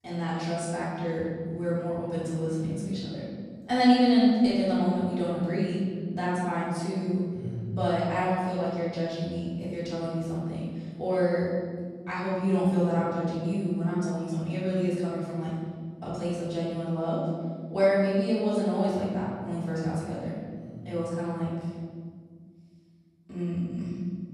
and that trust factor, we're more open to listening to each other. And then even in if in the moment we don't agree, that's fine too. Mm-hmm. But I don't feel like you're judging me if you're telling me something. Or I hope you don't feel that I'm judging you when I'm telling you something. It really is coming from like a place of genuine love where maybe it wasn't always like that when we first got together. Mm-hmm. It was kind of like mm.